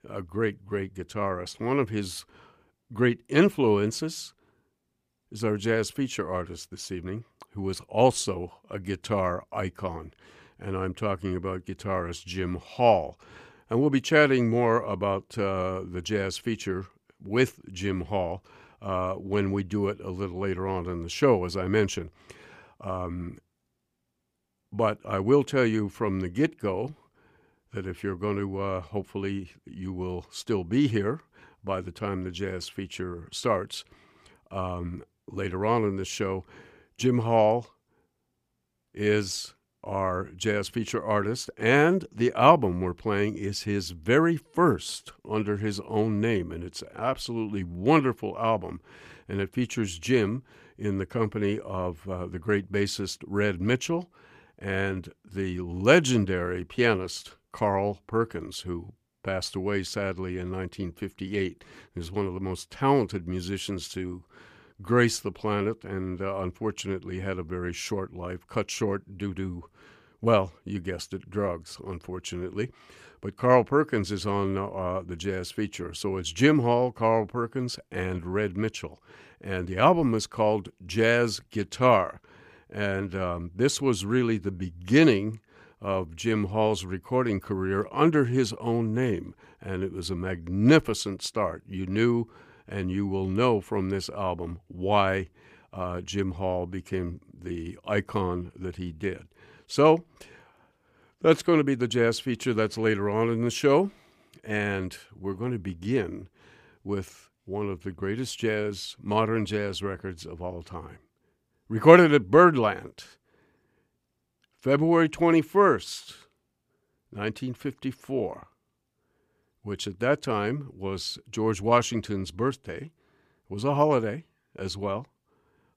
A great, great guitarist. One of his Great influences is our jazz feature artist this evening, who is also a guitar icon. And I'm talking about guitarist Jim Hall. And we'll be chatting more about uh, the jazz feature with Jim Hall uh, when we do it a little later on in the show, as I mentioned. Um, but I will tell you from the get go that if you're going to, uh, hopefully, you will still be here. By the time the jazz feature starts, um, later on in the show, Jim Hall is our jazz feature artist, and the album we're playing is his very first under his own name, and it's an absolutely wonderful album. And it features Jim in the company of uh, the great bassist Red Mitchell and the legendary pianist Carl Perkins, who Passed away sadly in 1958. He's one of the most talented musicians to grace the planet and uh, unfortunately had a very short life, cut short due to, well, you guessed it, drugs, unfortunately. But Carl Perkins is on uh, the jazz feature. So it's Jim Hall, Carl Perkins, and Red Mitchell. And the album is called Jazz Guitar. And um, this was really the beginning. Of Jim Hall's recording career under his own name. And it was a magnificent start. You knew and you will know from this album why uh, Jim Hall became the icon that he did. So that's going to be the jazz feature that's later on in the show. And we're going to begin with one of the greatest jazz, modern jazz records of all time. Recorded at Birdland. February 21st, 1954, which at that time was George Washington's birthday, it was a holiday as well.